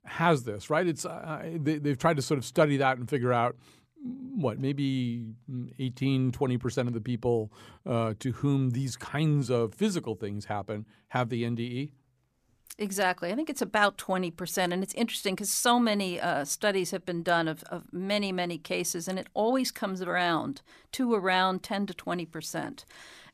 has this, right? It's, uh, they, they've tried to sort of study that and figure out what? Maybe 18, 20 percent of the people uh, to whom these kinds of physical things happen have the NDE. Exactly. I think it's about 20 percent. And it's interesting because so many uh, studies have been done of, of many, many cases, and it always comes around to around 10 to 20 percent.